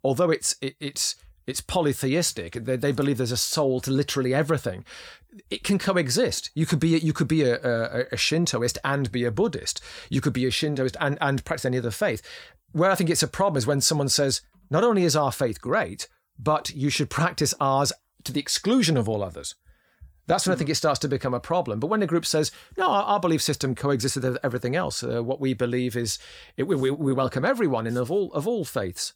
although it's it, it's it's polytheistic. They believe there's a soul to literally everything. It can coexist. You could be, you could be a, a, a Shintoist and be a Buddhist. You could be a Shintoist and, and practice any other faith. Where I think it's a problem is when someone says, not only is our faith great, but you should practice ours to the exclusion of all others. That's when mm-hmm. I think it starts to become a problem. But when a group says no, our, our belief system coexists with everything else. Uh, what we believe is, it, we, we welcome everyone in of all of all faiths,